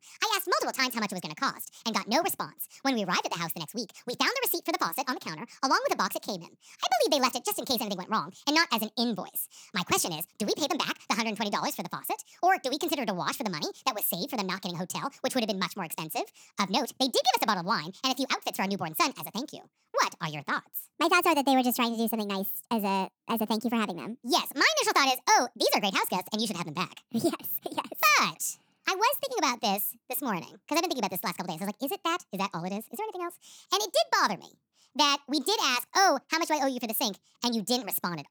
I asked multiple times how much it was going to cost and got no response. When we arrived at the house the next week, we found the receipt for the faucet on the counter along with a box it came in. I believe they left it just in case anything went wrong and not as an invoice. My question is do we pay them back the $120 for the faucet? Or do we consider it a wash for the money that was saved for them not getting a hotel, which would have been much more expensive? Of note, they did give us a bottle of wine and a few outfits for our newborn son as a thank you. What are your thoughts? My thoughts are that they were just trying to do something nice as a as a thank you for having them. Yes. My initial thought is, oh, these are great house guests and you should have them back. yes, yes. But I was thinking about this this morning because i've been thinking about this the last couple of days i was like is it that is that all it is is there anything else and it did bother me that we did ask oh how much do i owe you for the sink and you didn't respond at